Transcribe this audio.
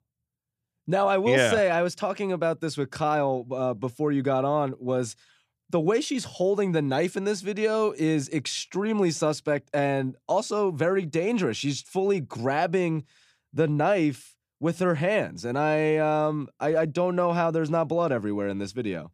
Now I will yeah. say I was talking about this with Kyle uh, before you got on. Was the way she's holding the knife in this video is extremely suspect and also very dangerous. She's fully grabbing the knife with her hands, and I um, I, I don't know how there's not blood everywhere in this video.